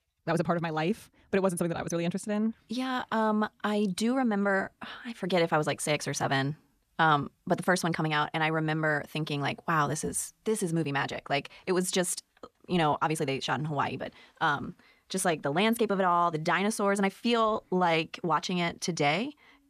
that was a part of my life but it wasn't something that i was really interested in yeah um, i do remember i forget if i was like six or seven um, but the first one coming out and i remember thinking like wow this is this is movie magic like it was just you know obviously they shot in hawaii but um just like the landscape of it all the dinosaurs and i feel like watching it today